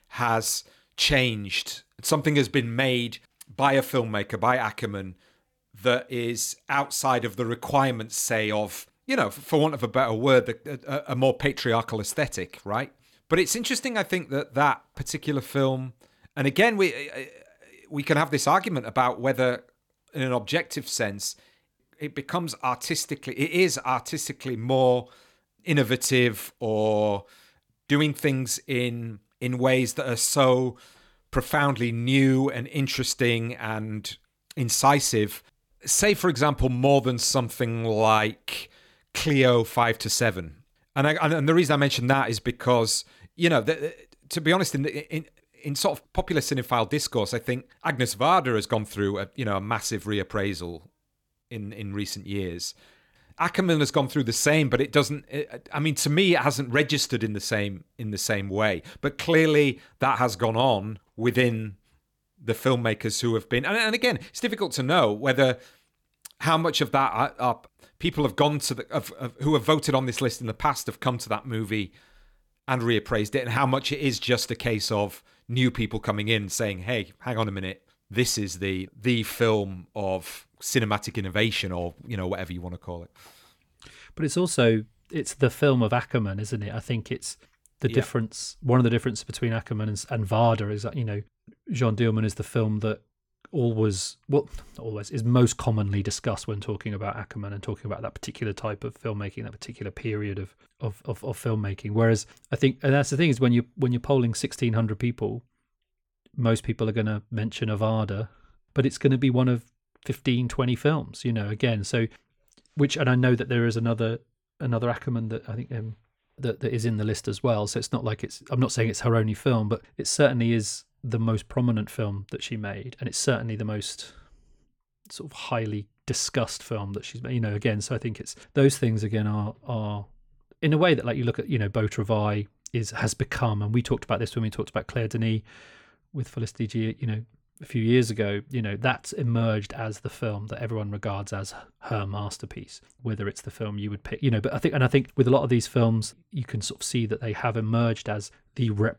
changed. Something has been made by a filmmaker, by Ackerman, that is outside of the requirements, say, of, you know, for, for want of a better word, the, a, a more patriarchal aesthetic, right? But it's interesting, I think, that that particular film, and again, we. I, we can have this argument about whether in an objective sense it becomes artistically it is artistically more innovative or doing things in in ways that are so profoundly new and interesting and incisive say for example more than something like Clio 5 to 7 and I, and the reason i mention that is because you know the, the, to be honest in, in in sort of popular cinephile discourse i think agnes varda has gone through a you know a massive reappraisal in in recent years Ackerman has gone through the same but it doesn't it, i mean to me it hasn't registered in the same in the same way but clearly that has gone on within the filmmakers who have been and, and again it's difficult to know whether how much of that are, are people have gone to the, of, of, who have voted on this list in the past have come to that movie and reappraised it and how much it is just a case of new people coming in saying hey hang on a minute this is the the film of cinematic innovation or you know whatever you want to call it but it's also it's the film of ackerman isn't it i think it's the yeah. difference one of the differences between ackerman and, and varda is that you know jean d'ielman is the film that Always, well, not always is most commonly discussed when talking about Ackerman and talking about that particular type of filmmaking, that particular period of of of, of filmmaking. Whereas I think, and that's the thing is when you when you're polling 1600 people, most people are going to mention Avada but it's going to be one of 15, 20 films, you know. Again, so which, and I know that there is another another Ackerman that I think um, that that is in the list as well. So it's not like it's. I'm not saying it's her only film, but it certainly is the most prominent film that she made. And it's certainly the most sort of highly discussed film that she's made. You know, again, so I think it's those things again are are in a way that like you look at, you know, Beau Travaille is has become and we talked about this when we talked about Claire Denis with Felicity G, you know a few years ago, you know, that's emerged as the film that everyone regards as her masterpiece. Whether it's the film you would pick, you know, but I think, and I think with a lot of these films, you can sort of see that they have emerged as the